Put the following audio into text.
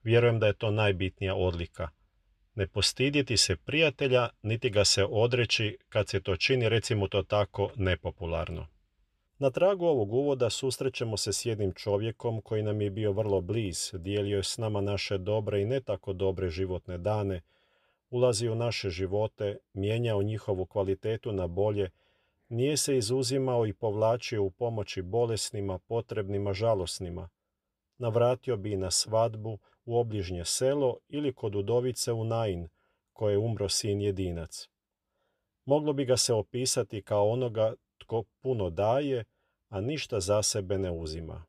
Vjerujem da je to najbitnija odlika. Ne postidjeti se prijatelja, niti ga se odreći kad se to čini recimo to tako nepopularno. Na tragu ovog uvoda susrećemo se s jednim čovjekom koji nam je bio vrlo bliz, dijelio je s nama naše dobre i ne tako dobre životne dane, ulazi u naše živote, mijenjao njihovu kvalitetu na bolje, nije se izuzimao i povlačio u pomoći bolesnima, potrebnima, žalosnima. Navratio bi i na svadbu u obližnje selo ili kod Udovice u Nain, koje je umro sin jedinac. Moglo bi ga se opisati kao onoga kog puno daje, a ništa za sebe ne uzima.